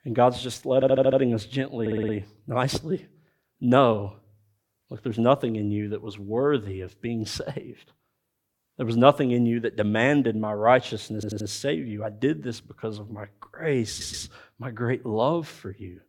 And God's just letting us gently, nicely know Look, there's nothing in you that was worthy of being saved. There was nothing in you that demanded my righteousness, save you. I did this because of my grace, my great love for you.